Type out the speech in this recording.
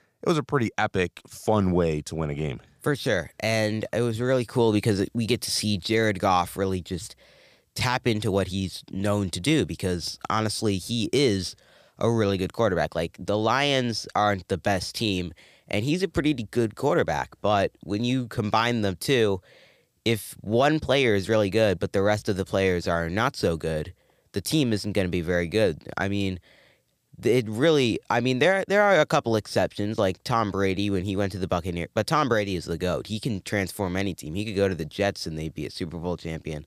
It was a pretty epic, fun way to win a game. For sure. And it was really cool because we get to see Jared Goff really just tap into what he's known to do because honestly, he is a really good quarterback. Like the Lions aren't the best team, and he's a pretty good quarterback. But when you combine them two, if one player is really good, but the rest of the players are not so good, the team isn't going to be very good. I mean,. It really, I mean, there there are a couple exceptions like Tom Brady when he went to the Buccaneers, but Tom Brady is the goat. He can transform any team. He could go to the Jets and they'd be a Super Bowl champion.